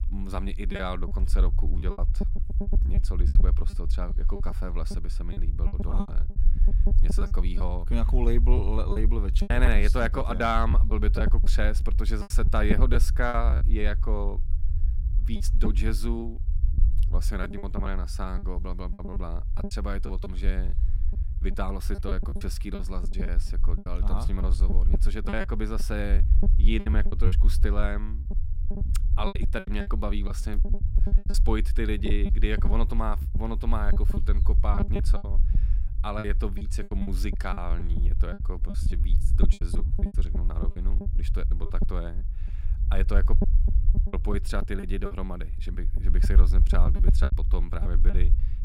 za mě ideál do konce roku udělat něco, kdy si bude prostě třeba jako kafe. V lese, by se mi líbilo dole. Aha něco takového. Jako nějakou label, label večer. Ne, ne, ne, je to, je to jako tím. Adam, byl by to jako křes, protože zase ta jeho deska je jako víc do jazzu, vlastně radím Dimo na sango, bla, bla, bla, bla, bla, A třeba je to o tom, že vytáhlo si to jako český rozhlas jazz, jako dělali Aha. tam s ním rozhovor, něco, že to je by zase jiným jako trošku stylem, ale i tady mě jako baví vlastně spojit ty lidi, kdy jako ono to má, ono to má jako furt ten kopák, něco, ale je to víc jako muzikální, je to jako prostě víc do jazzu, když to řeknu na rovinu, když to je, nebo tak to je. A je to jako propojit třeba ty lidi dohromady, že, by, že bych se hrozně přál, kdyby třeba potom právě byly